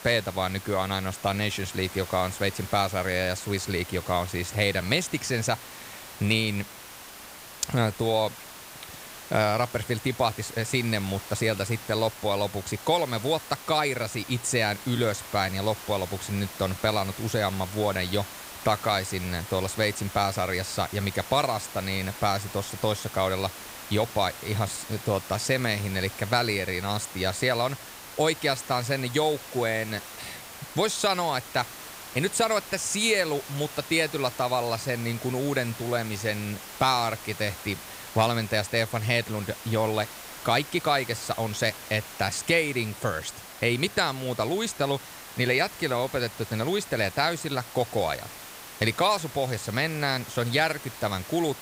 B, vaan nykyään on ainoastaan Nations League, joka on Sveitsin pääsarja ja Swiss League, joka on siis heidän mestiksensä, niin tuo Rappersfield tipahti sinne, mutta sieltä sitten loppujen lopuksi kolme vuotta kairasi itseään ylöspäin ja loppujen lopuksi nyt on pelannut useamman vuoden jo takaisin tuolla Sveitsin pääsarjassa ja mikä parasta, niin pääsi tuossa toisessa kaudella jopa ihan tuota, semeihin, eli välieriin asti ja siellä on oikeastaan sen joukkueen, voisi sanoa, että en nyt sano, että sielu, mutta tietyllä tavalla sen niin kuin uuden tulemisen pääarkkitehti, valmentaja Stefan Hedlund, jolle kaikki kaikessa on se, että skating first. Ei mitään muuta luistelu. Niille jätkille on opetettu, että ne luistelee täysillä koko ajan. Eli kaasupohjassa mennään, se on järkyttävän